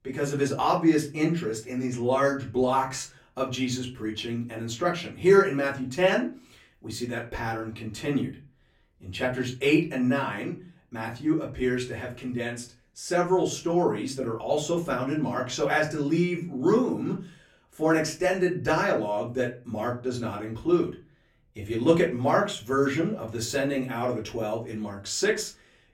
because of his obvious interest in these large blocks of Jesus' preaching and instruction. Here in Matthew 10, we see that pattern continued. In chapters 8 and 9, Matthew appears to have condensed several stories that are also found in Mark so as to leave room. For an extended dialogue that Mark does not include. If you look at Mark's version of the sending out of the twelve in Mark 6,